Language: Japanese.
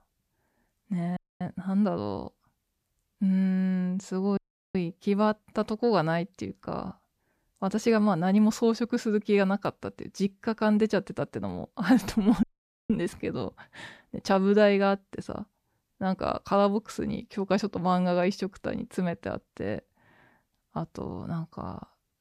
、ねえ、なんだろう。うーんすごい、決まったとこがないっていうか、私がまあ何も装飾する気がなかったっていう、実家感出ちゃってたっていうのもあると思うんですけど、チャブ台があってさ、なんかカラーボックスに教科書と漫画が一緒くたに詰めてあって、あと、なんか、